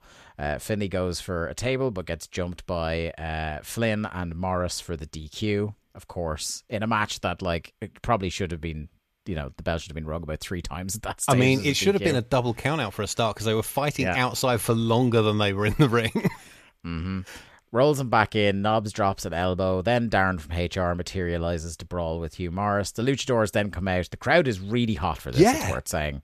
Finley goes for a table, but gets jumped by uh, Flynn and Morris for the DQ, of course, in a match that like it probably should have been. You know the bell should have been rung about three times at that stage. I mean, it should BQ. have been a double count out for a start because they were fighting yeah. outside for longer than they were in the ring. mm-hmm. Rolls them back in. Knobs drops an elbow. Then Darren from HR materializes to brawl with Hugh Morris. The luchadors then come out. The crowd is really hot for this. Yeah. It's worth saying